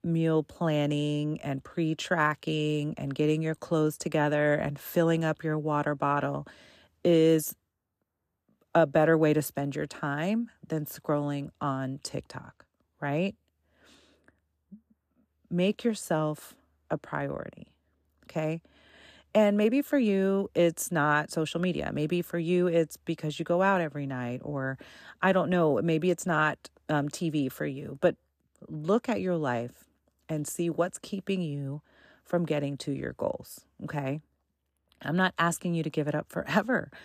meal planning and pre tracking and getting your clothes together and filling up your water bottle is. A better way to spend your time than scrolling on TikTok, right? Make yourself a priority, okay? And maybe for you, it's not social media. Maybe for you, it's because you go out every night, or I don't know. Maybe it's not um, TV for you, but look at your life and see what's keeping you from getting to your goals, okay? I'm not asking you to give it up forever.